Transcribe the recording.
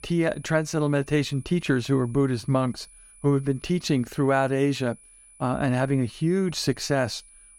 T, transcendental meditation teachers who are Buddhist monks who have been teaching throughout Asia uh, and having a huge success.